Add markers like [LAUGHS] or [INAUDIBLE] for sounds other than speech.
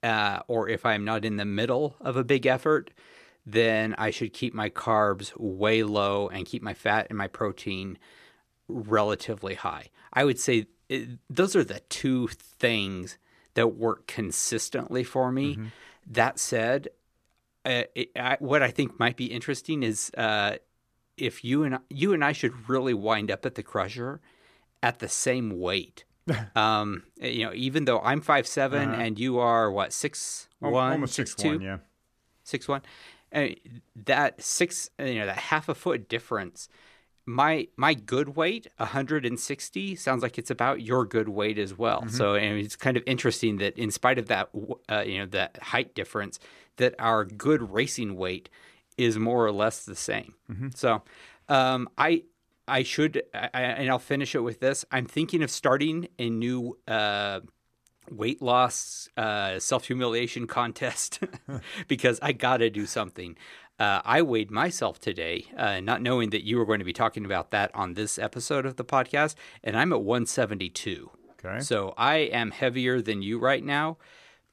uh, or if I am not in the middle of a big effort, then I should keep my carbs way low and keep my fat and my protein relatively high. I would say it, those are the two things that work consistently for me. Mm-hmm. That said, uh, it, I, what I think might be interesting is uh, if you and you and I should really wind up at the crusher at the same weight. Um, [LAUGHS] you know, even though I'm five seven uh, and you are what six, one, almost six, six two, one, yeah, six one. That six, you know, that half a foot difference. My my good weight, one hundred and sixty, sounds like it's about your good weight as well. Mm-hmm. So, I and mean, it's kind of interesting that, in spite of that, uh, you know, that height difference, that our good racing weight is more or less the same. Mm-hmm. So, um, I I should, I, I, and I'll finish it with this. I'm thinking of starting a new uh, weight loss uh, self humiliation contest [LAUGHS] because I gotta do something. Uh, i weighed myself today uh, not knowing that you were going to be talking about that on this episode of the podcast and i'm at 172 okay so i am heavier than you right now